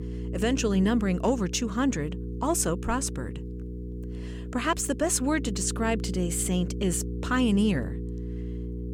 eventually numbering over two hundred, also prospered. Perhaps the best word to describe today's saint is "pioneer."